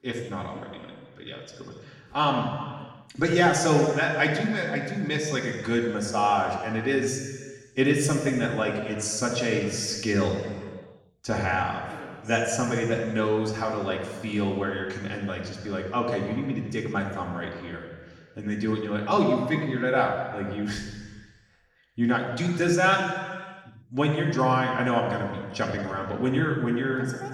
if not already, but, but yeah, it's a good one, um, but yeah, so that I do mi- I do miss like a good massage, and it is. It is something that like it's such a skill to have it is. that somebody that knows how to like feel where you're can and like just be like okay you need me to dig my thumb right here and they do it and you're like oh you figured it out like you you're not do, does that when you're drawing i know i'm going to be jumping around but when you're when you're